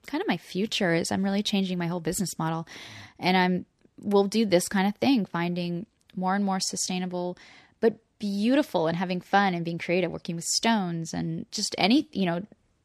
kind of my future is i'm really changing my whole business model and i am will do this kind of thing finding more and more sustainable beautiful and having fun and being creative working with stones and just any you know